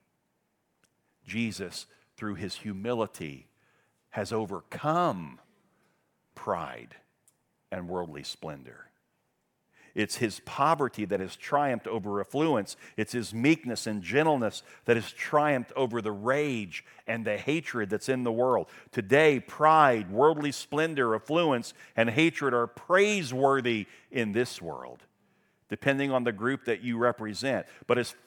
Jesus, through his humility, has overcome pride and worldly splendor. It's his poverty that has triumphed over affluence. It's his meekness and gentleness that has triumphed over the rage and the hatred that's in the world. Today, pride, worldly splendor, affluence, and hatred are praiseworthy in this world, depending on the group that you represent. But as